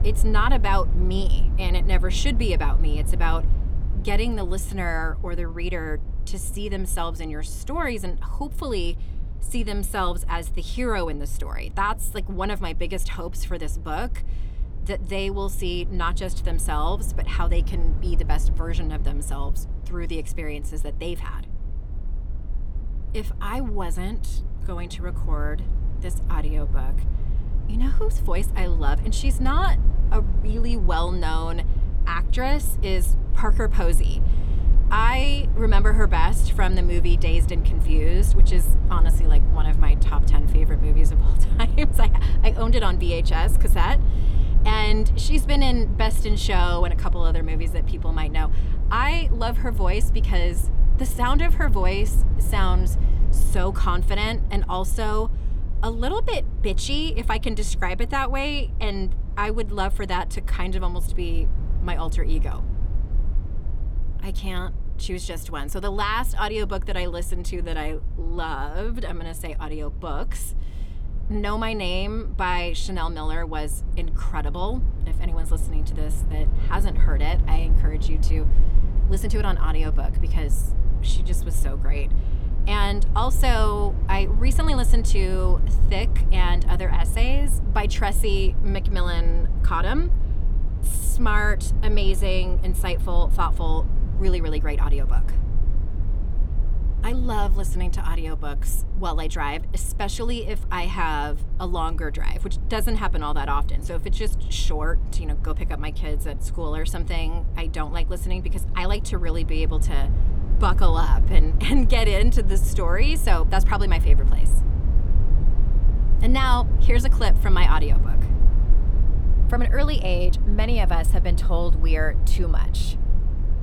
it's not about me and it never should be about me. It's about getting the listener or the reader. To see themselves in your stories and hopefully see themselves as the hero in the story. That's like one of my biggest hopes for this book that they will see not just themselves, but how they can be the best version of themselves through the experiences that they've had. If I wasn't going to record this audiobook, you know whose voice I love? And she's not a really well known actress, is Parker Posey. I remember her best from the movie Dazed and Confused, which is honestly like one of my top 10 favorite movies of all time. So I, I owned it on VHS cassette, and she's been in Best in Show and a couple other movies that people might know. I love her voice because the sound of her voice sounds so confident and also a little bit bitchy, if I can describe it that way. And I would love for that to kind of almost be my alter ego. I can't choose just one. So the last audiobook that I listened to that I loved, I'm gonna say audiobooks. "Know My Name" by Chanel Miller was incredible. If anyone's listening to this that hasn't heard it, I encourage you to listen to it on audiobook because she just was so great. And also, I recently listened to "Thick" and other essays by Tressie McMillan Cottom. Smart, amazing, insightful, thoughtful really really great audiobook. I love listening to audiobooks while I drive, especially if I have a longer drive, which doesn't happen all that often. So if it's just short, to, you know, go pick up my kids at school or something, I don't like listening because I like to really be able to buckle up and and get into the story, so that's probably my favorite place. And now, here's a clip from my audiobook. From an early age, many of us have been told we're too much.